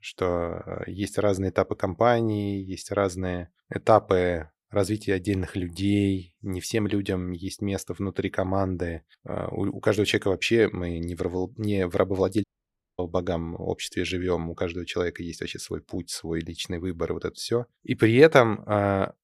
что есть разные этапы компании, есть разные этапы... Развитие отдельных людей, не всем людям есть место внутри команды. У каждого человека вообще мы не в рабовладельческом, слава богам, обществе живем. У каждого человека есть вообще свой путь, свой личный выбор вот это все. И при этом,